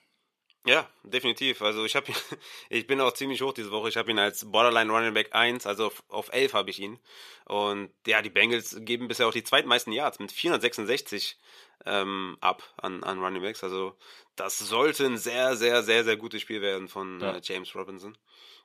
Ja, definitiv. Also ich hab, ich bin auch ziemlich hoch diese Woche. Ich habe ihn als Borderline Running Back 1, also auf, auf 11 habe ich ihn. Und ja, die Bengals geben bisher auch die zweitmeisten Yards mit 466 ähm, ab an, an Running Backs. Also das sollte ein sehr, sehr, sehr, sehr gutes Spiel werden von ja. James Robinson.